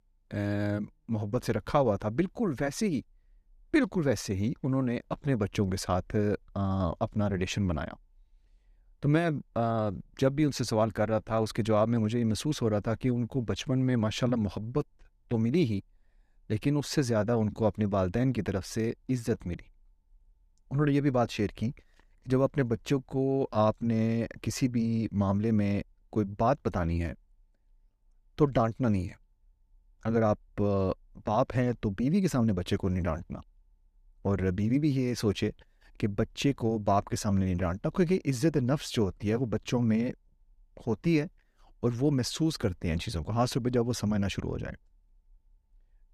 محبت سے رکھا ہوا تھا بالکل ویسے ہی بالکل ویسے ہی انہوں نے اپنے بچوں کے ساتھ اپنا ریلیشن بنایا تو میں جب بھی ان سے سوال کر رہا تھا اس کے جواب میں مجھے یہ محسوس ہو رہا تھا کہ ان کو بچپن میں ماشاء اللہ محبت تو ملی ہی لیکن اس سے زیادہ ان کو اپنے والدین کی طرف سے عزت ملی انہوں نے یہ بھی بات شیئر کی کہ جب اپنے بچوں کو آپ نے کسی بھی معاملے میں کوئی بات بتانی ہے تو ڈانٹنا نہیں ہے اگر آپ باپ ہیں تو بیوی کے سامنے بچے کو نہیں ڈانٹنا اور بیوی بھی یہ سوچے کہ بچے کو باپ کے سامنے نہیں ڈانٹنا کیونکہ عزت نفس جو ہوتی ہے وہ بچوں میں ہوتی ہے اور وہ محسوس کرتے ہیں چیزوں کو طور پہ جب وہ سمجھنا شروع ہو جائے